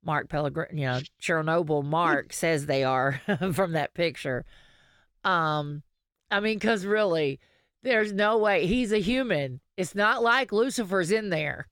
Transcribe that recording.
Mark Pellegr- You know Chernobyl, Mark says they are from that picture. Um, I mean, because really, there's no way he's a human. It's not like Lucifer's in there,